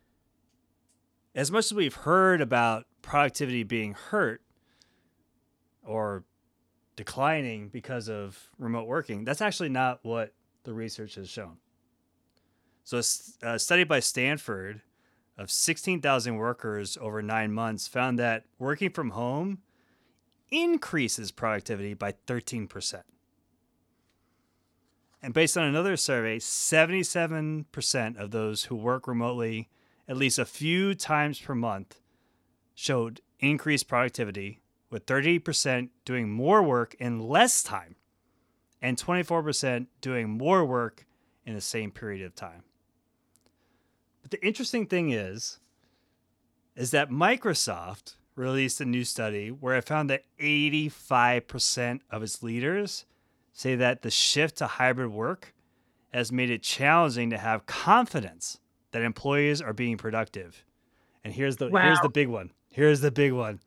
as much as we've heard about productivity being hurt or declining because of remote working, that's actually not what the research has shown. So, a study by Stanford of 16,000 workers over nine months found that working from home increases productivity by 13%. And based on another survey, 77% of those who work remotely at least a few times per month showed increased productivity, with 30% doing more work in less time and 24% doing more work in the same period of time. But the interesting thing is, is that Microsoft released a new study where it found that 85% of its leaders say that the shift to hybrid work has made it challenging to have confidence that employees are being productive. And here's the wow. here's the big one. Here's the big one.